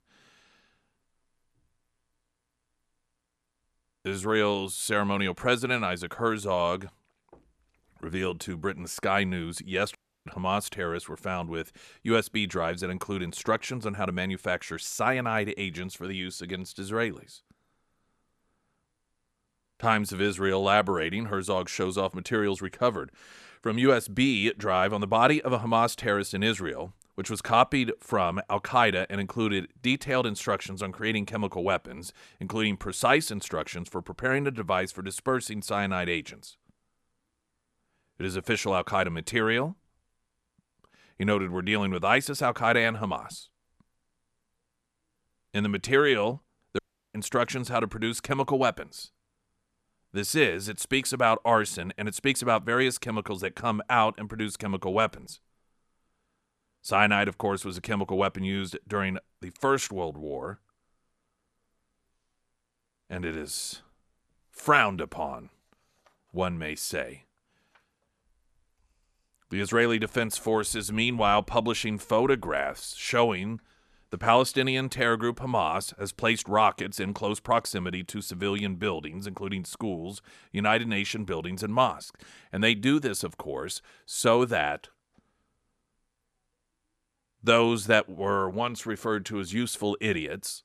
Israel's ceremonial president, Isaac Herzog revealed to britain's sky news yesterday that hamas terrorists were found with usb drives that include instructions on how to manufacture cyanide agents for the use against israelis times of israel elaborating herzog shows off materials recovered from usb drive on the body of a hamas terrorist in israel which was copied from al-qaeda and included detailed instructions on creating chemical weapons including precise instructions for preparing a device for dispersing cyanide agents it is official Al Qaeda material. He noted we're dealing with ISIS, Al Qaeda, and Hamas. In the material, there instructions how to produce chemical weapons. This is, it speaks about arson, and it speaks about various chemicals that come out and produce chemical weapons. Cyanide, of course, was a chemical weapon used during the First World War, and it is frowned upon, one may say the israeli defense force is meanwhile publishing photographs showing the palestinian terror group hamas has placed rockets in close proximity to civilian buildings including schools united nations buildings and mosques and they do this of course so that those that were once referred to as useful idiots